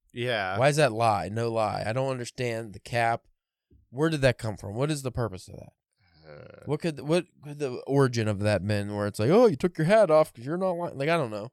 Yeah. Why is that lie? No lie. I don't understand the cap. Where did that come from? What is the purpose of that? Uh, what could what could the origin of that been? Where it's like, oh, you took your hat off because you're not lying? like I don't know.